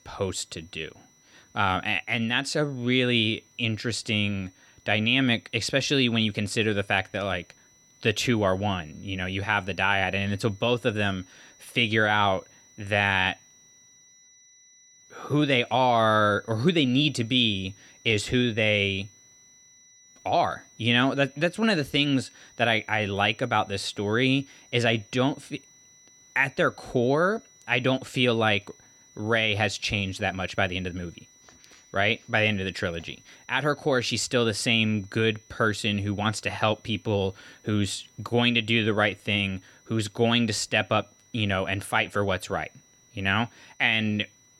to do, uh, and, and that's a really interesting dynamic, especially when you consider the fact that like the two are one you know you have the dyad and so both of them figure out that who they are or who they need to be is who they are you know that, that's one of the things that I, I like about this story is i don't feel at their core i don't feel like ray has changed that much by the end of the movie right? By the end of the trilogy. At her core, she's still the same good person who wants to help people, who's going to do the right thing, who's going to step up, you know, and fight for what's right, you know? And,